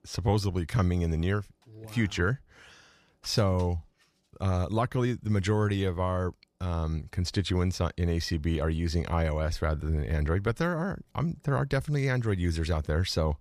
supposedly coming in the near wow. future. So, uh, luckily, the majority of our um, constituents in ACB are using iOS rather than Android but there are um, there are definitely Android users out there so